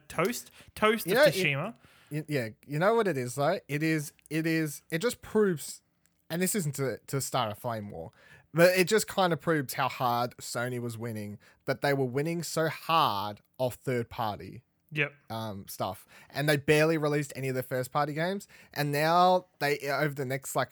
toast, toast you know, of Toshima. Yeah, you know what it is, though? It is, it is. It just proves, and this isn't to, to start a flame war, but it just kind of proves how hard Sony was winning. That they were winning so hard off third party yep um, stuff and they barely released any of their first party games and now they over the next